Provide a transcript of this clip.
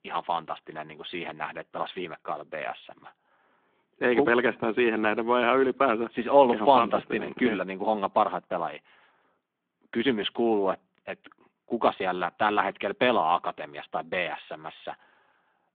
ihan fantastinen niin kuin siihen nähden, että pelasi viime kaudella B, SM. Eikä o- pelkästään siihen nähdä vaan ihan ylipäänsä. Siis ollut fantastinen, fantastinen niin. kyllä, niin, kuin parhaat pelaajia. Kysymys kuuluu, että, että Kuka siellä tällä hetkellä pelaa Akatemiassa tai BSM:ssä,